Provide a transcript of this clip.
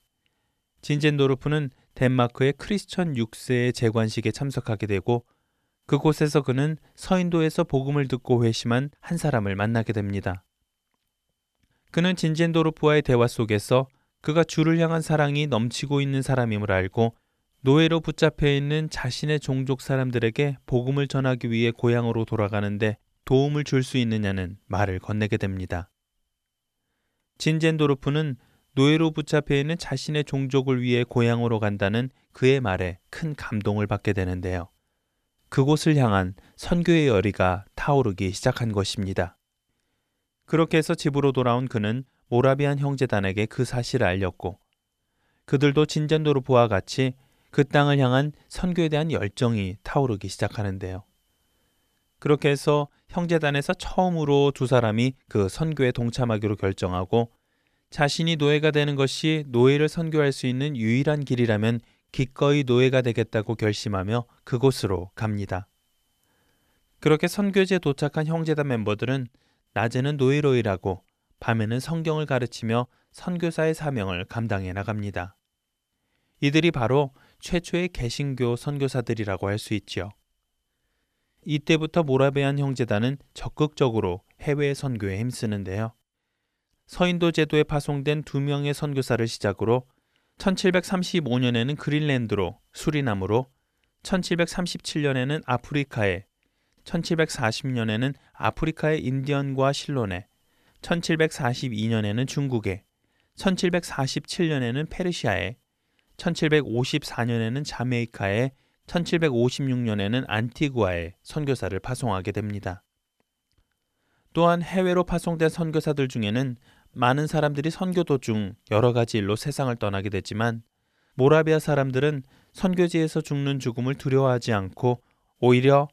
진젠도르프는 덴마크의 크리스천 6세의 재관식에 참석하게 되고 그곳에서 그는 서인도에서 복음을 듣고 회심한 한 사람을 만나게 됩니다. 그는 진젠도르프와의 대화 속에서 그가 주를 향한 사랑이 넘치고 있는 사람임을 알고, 노예로 붙잡혀 있는 자신의 종족 사람들에게 복음을 전하기 위해 고향으로 돌아가는데 도움을 줄수 있느냐는 말을 건네게 됩니다. 진젠도르프는 노예로 붙잡혀 있는 자신의 종족을 위해 고향으로 간다는 그의 말에 큰 감동을 받게 되는데요. 그곳을 향한 선교의 열의가 타오르기 시작한 것입니다. 그렇게 해서 집으로 돌아온 그는 모라비안 형제단에게 그 사실을 알렸고, 그들도 진전도로 보아 같이 그 땅을 향한 선교에 대한 열정이 타오르기 시작하는데요. 그렇게 해서 형제단에서 처음으로 두 사람이 그 선교에 동참하기로 결정하고, 자신이 노예가 되는 것이 노예를 선교할 수 있는 유일한 길이라면. 기꺼이 노예가 되겠다고 결심하며 그곳으로 갑니다. 그렇게 선교지에 도착한 형제단 멤버들은 낮에는 노예로 일하고 밤에는 성경을 가르치며 선교사의 사명을 감당해 나갑니다. 이들이 바로 최초의 개신교 선교사들이라고 할수 있지요. 이때부터 모라베안 형제단은 적극적으로 해외 선교에 힘쓰는데요. 서인도제도에 파송된 두 명의 선교사를 시작으로. 1735년에는 그린랜드로 수리나무로, 1737년에는 아프리카에, 1740년에는 아프리카의 인디언과 실론에, 1742년에는 중국에, 1747년에는 페르시아에, 1754년에는 자메이카에, 1756년에는 안티구아에 선교사를 파송하게 됩니다. 또한 해외로 파송된 선교사들 중에는 많은 사람들이 선교 도중 여러 가지 일로 세상을 떠나게 되지만 모라비아 사람들은 선교지에서 죽는 죽음을 두려워하지 않고 오히려